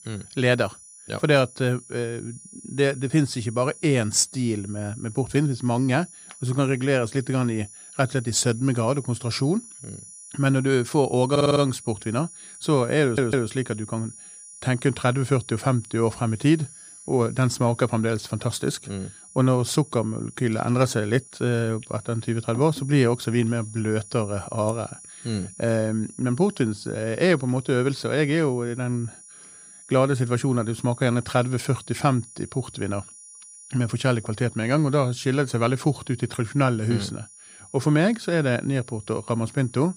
mm. leder. Ja. For uh, det, det fins ikke bare én stil med, med portvin. Det fins mange som kan reguleres litt grann i, rett og slett i sødmegrad og konsentrasjon. Mm. Men når du får årgangsportviner, så er det jo slik at du kan tenke 30-40-50 år frem i tid. Og den smaker fremdeles fantastisk. Mm. Og når sukkermolekylet endrer seg litt etter en 20-30 år, så blir også vin mer bløtere are. Mm. Eh, men portvins er jo på en måte øvelse. Og jeg er jo i den glade situasjonen at du smaker gjerne 30-40-50 portviner med forskjellig kvalitet med en gang, og da skiller de seg veldig fort ut i tradisjonelle husene. Mm. Og for meg så er det Neoporto og Ramón Spinto mm.